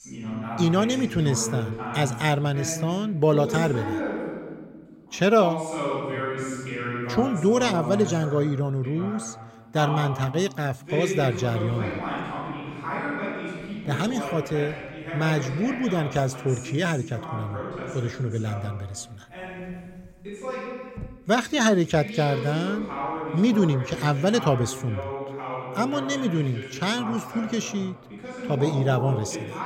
اینا نمیتونستن از ارمنستان بالاتر برن چرا؟ چون دور اول جنگ ایران و روس در منطقه قفقاز در جریان بود به همین خاطر مجبور بودن که از ترکیه حرکت کنن و خودشون رو به لندن برسونن وقتی حرکت کردن میدونیم که اول تابستون بود اما نمیدونیم چند روز طول کشید تا به ایروان